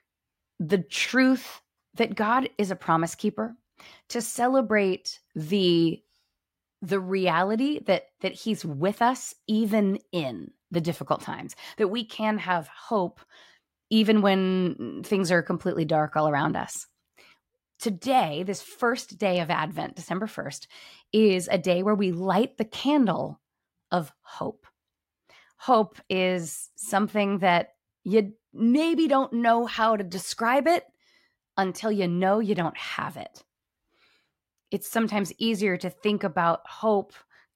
the truth that God is a promise keeper, to celebrate the the reality that that he's with us even in the difficult times, that we can have hope even when things are completely dark all around us. Today, this first day of Advent, December 1st, is a day where we light the candle of hope. Hope is something that you maybe don't know how to describe it until you know you don't have it. It's sometimes easier to think about hope